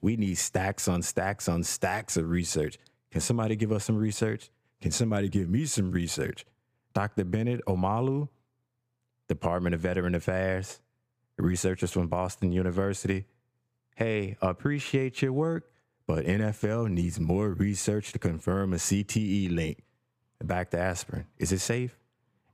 We need stacks on stacks on stacks of research. Can somebody give us some research? Can somebody give me some research? Dr. Bennett Omalu, Department of Veteran Affairs, researchers from Boston University. Hey, appreciate your work. But NFL needs more research to confirm a CTE link. Back to aspirin. Is it safe?